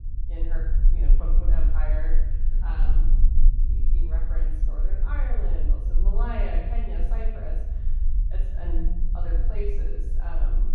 in her you know quote-unquote empire mm-hmm. um you, you reference northern ireland also malaya kenya cyprus it's and other places um